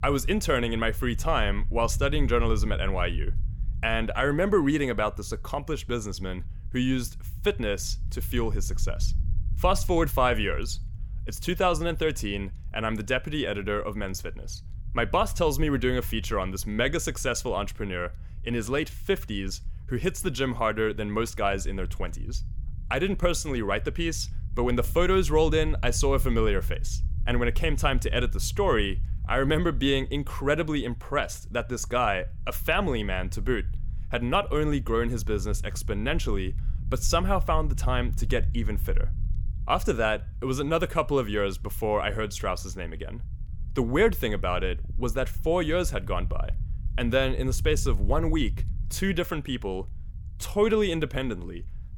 I was interning in my free time while studying journalism at NYU, and I remember reading about this accomplished businessman who used fitness to fuel his success. Fast forward five years, it's 2013, and I'm the deputy editor of Men's Fitness. My boss tells me we're doing a feature on this mega successful entrepreneur in his late 50s who hits the gym harder than most guys in their 20s. I didn't personally write the piece, but when the photos rolled in, I saw a familiar face. And when it came time to edit the story, I remember being incredibly impressed that this guy, a family man to boot, had not only grown his business exponentially, but somehow found the time to get even fitter. After that, it was another couple of years before I heard Strauss's name again. The weird thing about it was that four years had gone by, and then in the space of one week, two different people, totally independently,